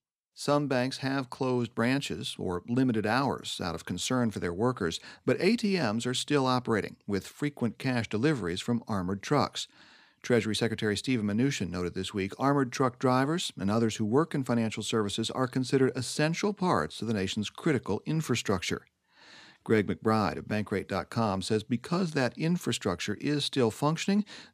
Some banks have closed branches or limited hours out of concern for their workers, but ATMs are still operating with frequent cash deliveries from armored trucks. Treasury Secretary Steven Mnuchin noted this week armored truck drivers and others who work in financial services are considered essential parts of the nation's critical infrastructure. Greg McBride of Bankrate.com says because that infrastructure is still functioning,